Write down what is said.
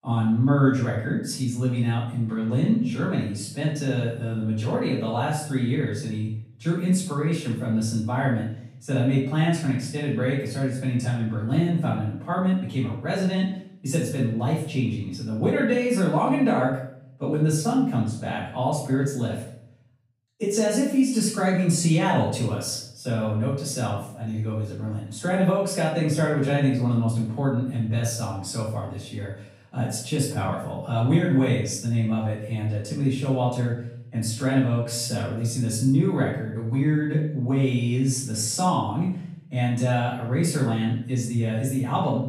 On Merge Records. He's living out in Berlin, Germany. He spent uh, uh, the majority of the last three years and he drew inspiration from this environment. He said, I made plans for an extended break. I started spending time in Berlin, found an apartment, became a resident. He said, It's been life changing. He said, The winter days are long and dark, but when the sun comes back, all spirits lift. It's as if he's describing Seattle to us. So, note to self: I need to go visit Berlin. Strand of Oaks got things started, which I think is one of the most important and best songs so far this year. Uh, it's just powerful. Uh, Weird Ways, the name of it, and uh, Timothy Showalter and Strand of Oaks uh, releasing this new record, Weird Ways, the song, and uh, Eraserland is the uh, is the album,